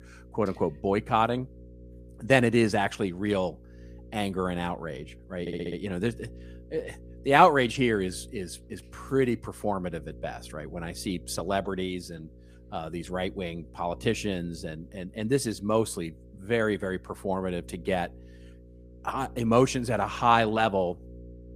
quote unquote boycotting than it is actually real anger and outrage right you know there's, the outrage here is is is pretty performative at best right when i see celebrities and uh, these right-wing politicians and and and this is mostly very very performative to get uh, emotions at a high level